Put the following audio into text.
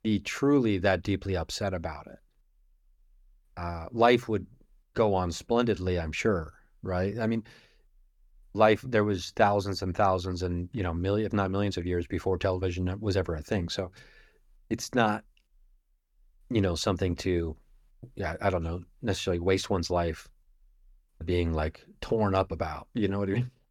be truly that deeply upset about it. Uh, life would go on splendidly, I'm sure, right? I mean, life, there was thousands and thousands and, you know, millions, if not millions of years before television was ever a thing. So it's not, you know, something to, yeah, I don't know, necessarily waste one's life being like torn up about, you know what I mean?